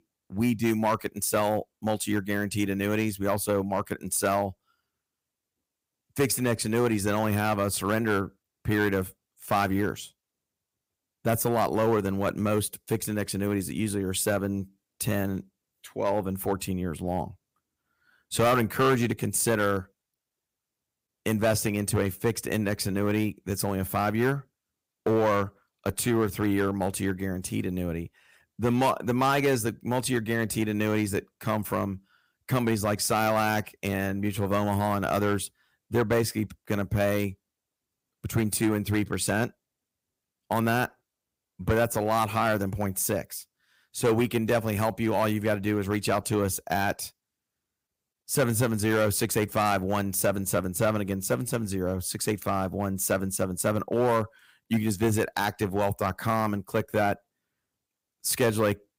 We do market and sell multi year guaranteed annuities. We also market and sell fixed index annuities that only have a surrender period of five years that's a lot lower than what most fixed index annuities that usually are 7, 10, 12 and 14 years long. So I would encourage you to consider investing into a fixed index annuity that's only a 5 year or a 2 or 3 year multi-year guaranteed annuity. The the is the multi-year guaranteed annuities that come from companies like Silac and Mutual of Omaha and others they're basically going to pay between 2 and 3% on that but that's a lot higher than 0.6. So we can definitely help you. All you've got to do is reach out to us at 770 685 1777. Again, 770 685 1777. Or you can just visit activewealth.com and click that schedule